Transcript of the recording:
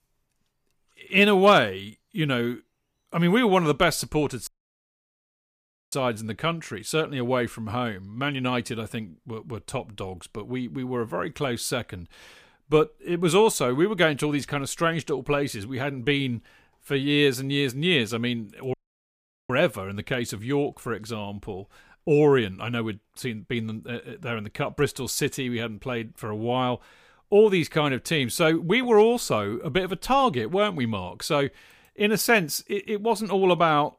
in a way, you know, I mean, we were one of the best supported sides in the country, certainly away from home. Man United, I think, were, were top dogs, but we we were a very close second. But it was also we were going to all these kind of strange little places we hadn't been for years and years and years. I mean, or ever in the case of York, for example, Orient. I know we'd seen been there in the Cup. Bristol City, we hadn't played for a while. All these kind of teams, so we were also a bit of a target, weren't we, Mark? So, in a sense, it, it wasn't all about.